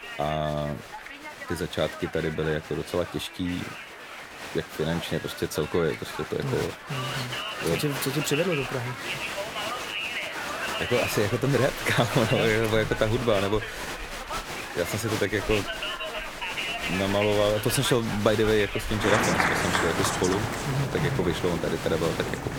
A ty začátky tady byly jako docela těžké, jak finančně prostě celkově, prostě to jako hmm. bylo... co, tě, co tě přivedlo do Prahy, proč? Jako asi jako ten rep, nebo hmm. jako ta hudba, nebo já jsem si to tak jako namaloval, A to jsem šel, by the way, jako s tím žirafem, jsme sem šli jako spolu, mm-hmm. tak mm-hmm. jako vyšlo, on tady teda byl tak jako